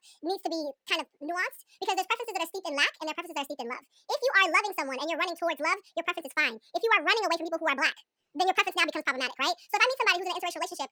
needs to be kind of nuanced because there's preferences that are steeped in lack and there are preferences that are steeped in love. If you are loving someone and you're running towards love, your preference is fine. If you are running away from people who are black, then your preference now becomes problematic, right? So if I meet somebody who's in an interracial relationship